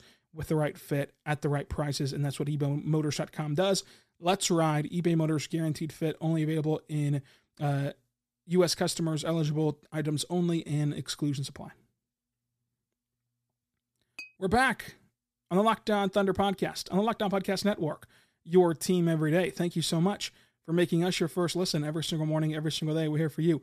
with the right fit at the right prices, and that's what ebaymotors.com does. Let's Ride, eBay Motors guaranteed fit, only available in uh, U.S. customers, eligible items only in exclusion supply. We're back on the Lockdown Thunder Podcast, on the Lockdown Podcast Network, your team every day. Thank you so much for making us your first listen every single morning, every single day. We're here for you,